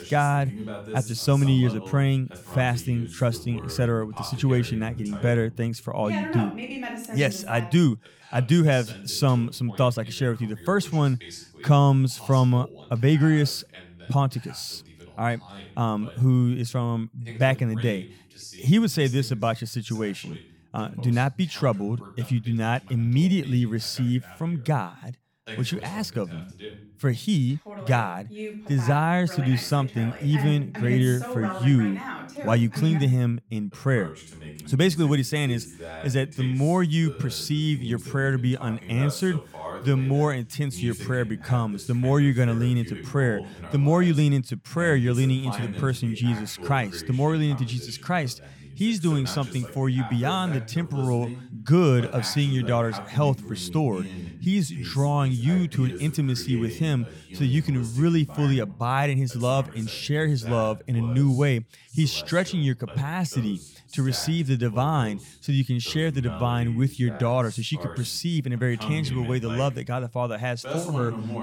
God after so many years of praying, fasting, trusting, etc. With the situation not getting better? Thanks for all you do. Yes, I do. I do have some some thoughts I can share with you. The first one comes from uh, Avagrius Ponticus. All right, um, who is from back in the day? He would say this about your situation: uh, Do not be troubled if you do not immediately receive from God. What you ask of him. For he, God, desires to do something even greater for you while you cling to him in prayer. So basically, what he's saying is, is that the more you perceive your prayer to be unanswered, the more intense your prayer becomes, the more you're going to lean into prayer. The more you lean into prayer, you're leaning into the person Jesus Christ. The more you lean into Jesus Christ, He's doing something for you beyond the temporal good of seeing your daughter's health restored. He's drawing you to an intimacy with him so you can really fully abide in his love and share his love in a new way. He's stretching your capacity to receive the divine so you can share the divine with your daughter so she could perceive in a very tangible way the love that God the Father has for her